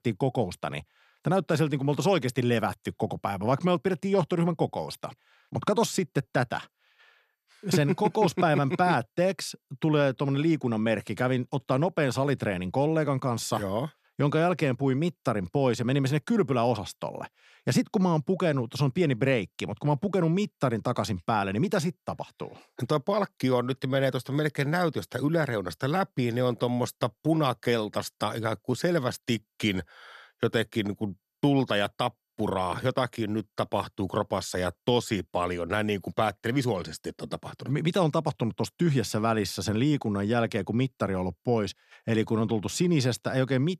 kokousta, niin tämä näyttää siltä, kun me oltaisiin oikeasti levätty koko päivä, vaikka me pidettiin johtoryhmän kokousta. Mutta katso sitten tätä sen kokouspäivän päätteeksi tulee tuommoinen liikunnan merkki. Kävin ottaa nopean salitreenin kollegan kanssa, Joo. jonka jälkeen puin mittarin pois ja menimme sinne kylpyläosastolle. Ja sitten kun mä oon pukenut, se on pieni breikki, mutta kun mä oon pukenut mittarin takaisin päälle, niin mitä sitten tapahtuu? Tuo palkki on nyt menee tuosta melkein näytöstä yläreunasta läpi, ne on tuommoista punakeltasta ikään kuin selvästikin jotenkin tulta ja tappaa puraa. Jotakin nyt tapahtuu kropassa ja tosi paljon. Näin niin kuin visuaalisesti, että on tapahtunut. Mitä on tapahtunut tuossa tyhjässä välissä sen liikunnan jälkeen, kun mittari on ollut pois? Eli kun on tultu sinisestä, ei oikein